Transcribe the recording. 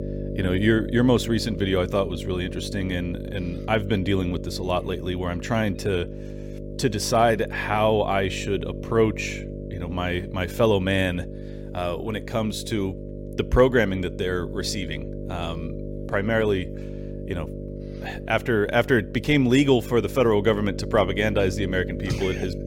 You know, your, your most recent video I thought was really interesting. And, and I've been dealing with this a lot lately where I'm trying to, to decide how I should approach you know, my, my fellow man uh, when it comes to the programming that they're receiving. Um, primarily, you know, after, after it became legal for the federal government to propagandize the American people, it has,